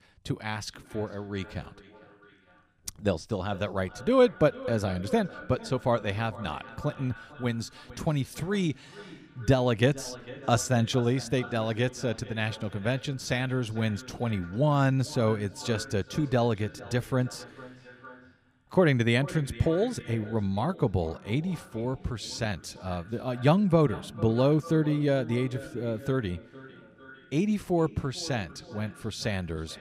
to ask for a recount they'll still have that right to do it but as i understand but so far they have not clinton wins 23 delegates essentially state delegates uh, to the national convention sanders wins 21 so it's just a two delegate difference according to the entrance polls a remarkable 84% of the, uh, young voters below 30 uh, the age of uh, 30 84% went for sanders